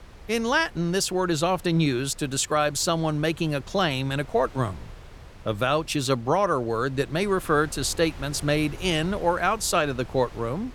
In Latin, this word is often used to describe someone making a claim in a courtroom. A vouch is a broader word that may refer to statements made in or outside of the courtroom.